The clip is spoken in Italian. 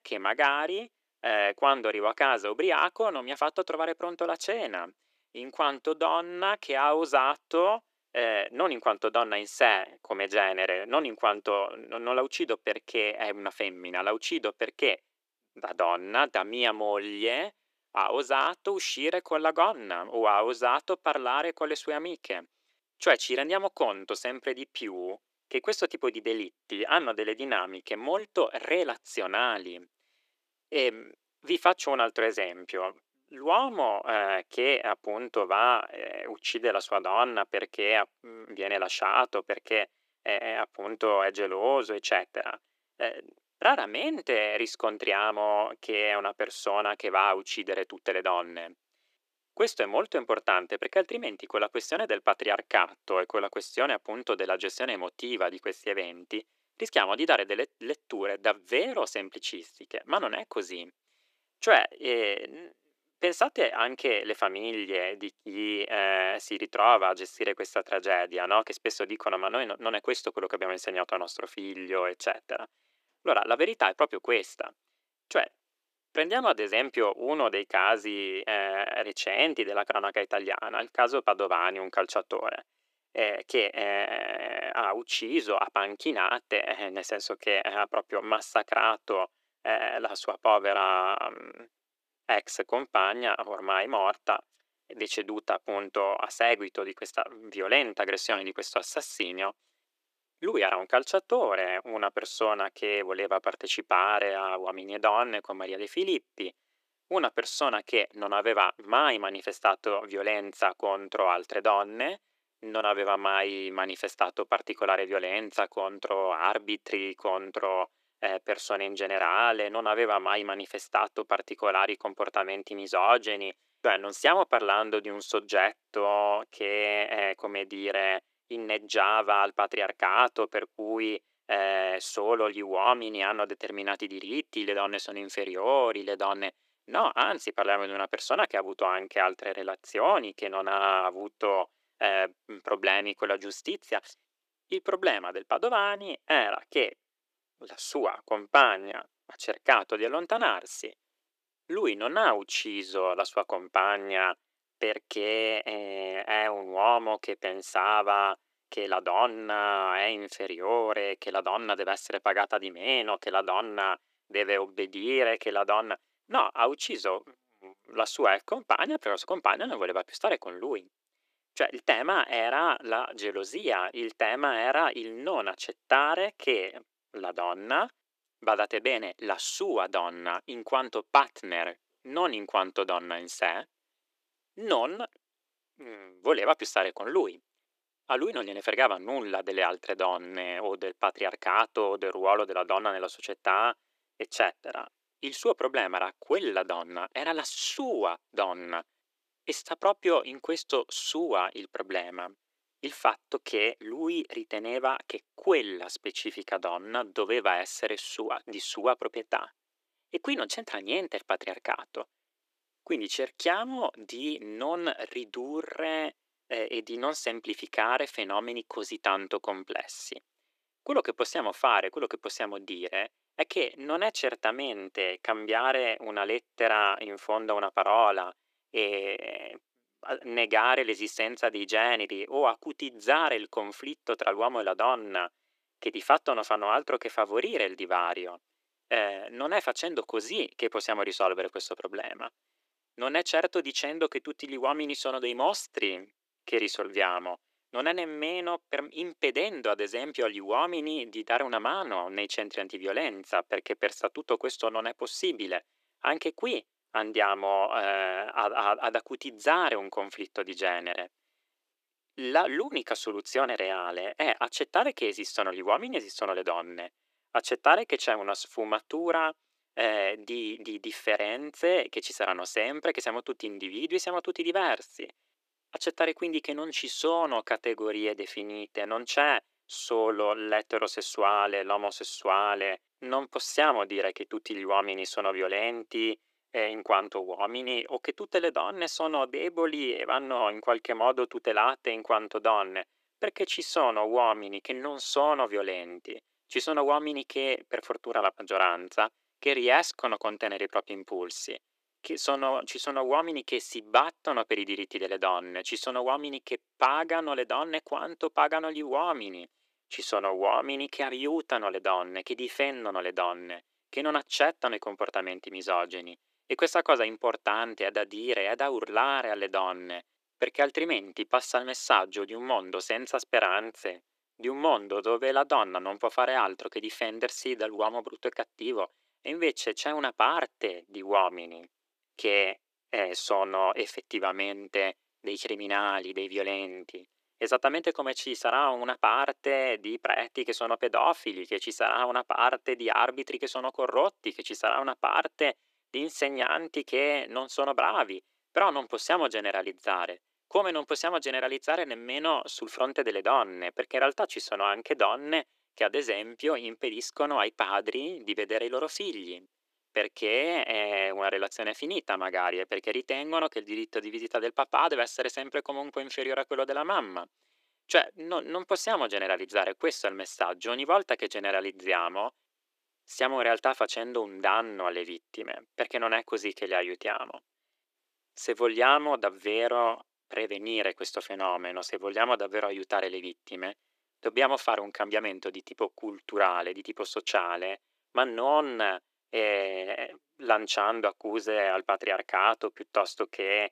che magari eh, quando arrivo a casa ubriaco non mi ha fatto trovare pronto la cena. In quanto donna che ha osato, eh, non in quanto donna in sé come genere, non in quanto. Non, non la uccido perché è una femmina, la uccido perché. Da donna, da mia moglie, ha osato uscire con la gonna o ha osato parlare con le sue amiche. Cioè ci rendiamo conto sempre di più che questo tipo di delitti hanno delle dinamiche molto relazionali. E vi faccio un altro esempio: l'uomo eh, che appunto va e eh, uccide la sua donna perché mh, viene lasciato, perché è, è, appunto è geloso, eccetera. Eh, Raramente riscontriamo che è una persona che va a uccidere tutte le donne. Questo è molto importante perché altrimenti con la questione del patriarcato e con la questione appunto della gestione emotiva di questi eventi rischiamo di dare delle letture davvero semplicistiche, ma non è così. Cioè, eh, pensate anche alle famiglie di chi eh, si ritrova a gestire questa tragedia, no? che spesso dicono: ma noi no, non è questo quello che abbiamo insegnato a nostro figlio, eccetera. Allora, la verità è proprio questa. Cioè prendiamo ad esempio uno dei casi eh, recenti della cronaca italiana, il caso Padovani, un calciatore, eh, che eh, ha ucciso a panchinate, eh, nel senso che ha proprio massacrato eh, la sua povera mh, ex compagna, ormai morta e deceduta appunto a seguito di questa violenta aggressione di questo assassino. Lui era un calciatore, una persona che voleva partecipare a uomini e donne con Maria De Filippi, una persona che non aveva mai manifestato violenza contro altre donne, non aveva mai manifestato particolare violenza contro arbitri, contro eh, persone in generale, non aveva mai manifestato particolari comportamenti misogeni. Cioè, non stiamo parlando di un soggetto che è, come dire, inneggiava al patriarcato per cui eh, solo gli uomini hanno determinati diritti, le donne sono inferiori, le donne... No, anzi parliamo di una persona che ha avuto anche altre relazioni, che non ha avuto eh, problemi con la giustizia. Il problema del Padovani era che la sua compagna ha cercato di allontanarsi. Lui non ha ucciso la sua compagna. Perché eh, è un uomo che pensava che la donna è inferiore, che la donna deve essere pagata di meno, che la donna deve obbedire, che la donna... No, ha ucciso la sua compagna, perché la sua compagna non voleva più stare con lui. Cioè, il tema era la gelosia, il tema era il non accettare che la donna, badate bene, la sua donna, in quanto partner, non in quanto donna in sé non voleva più stare con lui. A lui non gliene fregava nulla delle altre donne o del patriarcato o del ruolo della donna nella società, eccetera. Il suo problema era quella donna, era la sua donna. E sta proprio in questo sua il problema, il fatto che lui riteneva che quella specifica donna doveva essere sua, di sua proprietà. E qui non c'entra niente il patriarcato. Quindi cerchiamo di non ridurre eh, e di non semplificare fenomeni così tanto complessi. Quello che possiamo fare, quello che possiamo dire, è che non è certamente cambiare una lettera in fondo a una parola e negare l'esistenza dei generi o acutizzare il conflitto tra l'uomo e la donna, che di fatto non fanno altro che favorire il divario. Eh, non è facendo così che possiamo risolvere questo problema. Non è certo dicendo che tutti gli uomini sono dei mostri che risolviamo. Non è nemmeno per, impedendo, ad esempio, agli uomini di dare una mano nei centri antiviolenza, perché per statuto questo non è possibile. Anche qui andiamo eh, a, a, ad acutizzare un conflitto di genere. La, l'unica soluzione reale è accettare che esistono gli uomini e esistono le donne. Accettare che c'è una sfumatura. Eh, di, di differenze che ci saranno sempre, che siamo tutti individui, siamo tutti diversi. Accettare quindi che non ci sono categorie definite, non c'è solo l'eterosessuale, l'omosessuale, non possiamo dire che tutti gli uomini sono violenti eh, in quanto uomini o che tutte le donne sono deboli e vanno in qualche modo tutelate in quanto donne, perché ci sono uomini che non sono violenti, ci sono uomini che per fortuna la maggioranza, che riescono a contenere i propri impulsi, che sono, ci sono uomini che si battono per i diritti delle donne, ci sono uomini che pagano le donne quanto pagano gli uomini, ci sono uomini che aiutano le donne, che difendono le donne, che non accettano i comportamenti misogeni. E questa cosa importante è da dire, è da urlare alle donne, perché altrimenti passa il messaggio di un mondo senza speranze, di un mondo dove la donna non può fare altro che difendersi dall'uomo brutto e cattivo. Invece c'è una parte di uomini che eh, sono effettivamente dei criminali, dei violenti, esattamente come ci sarà una parte di preti che sono pedofili, che ci sarà una parte di arbitri che sono corrotti, che ci sarà una parte di insegnanti che non sono bravi. Però non possiamo generalizzare, come non possiamo generalizzare nemmeno sul fronte delle donne, perché in realtà ci sono anche donne che ad esempio impediscono ai padri di vedere i loro figli, perché è una relazione finita, magari, è perché ritengono che il diritto di visita del papà deve essere sempre comunque inferiore a quello della mamma. Cioè, no, non possiamo generalizzare, questo è il messaggio, ogni volta che generalizziamo, stiamo in realtà facendo un danno alle vittime, perché non è così che le aiutiamo. Se vogliamo davvero prevenire questo fenomeno, se vogliamo davvero aiutare le vittime, Dobbiamo fare un cambiamento di tipo culturale, di tipo sociale, ma non eh, lanciando accuse al patriarcato piuttosto che